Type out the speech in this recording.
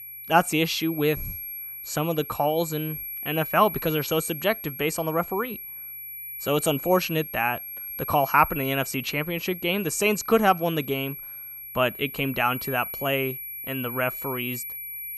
that's the issue with some of the calls in NFL because they're so subjective based on the referee. So it's unfortunate that the call happened in the NFC Championship game. The Saints could have won the game, but it came down to that play, and the referees